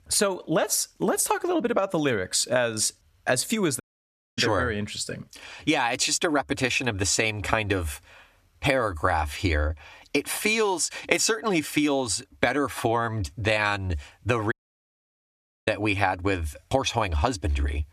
so let's let's talk a little bit about the lyrics, as as few as they think sure. they're very interesting. Yeah, it's just a repetition of the same kind of paragraph here. It feels it certainly feels better formed than the really that we had with horse husbandry.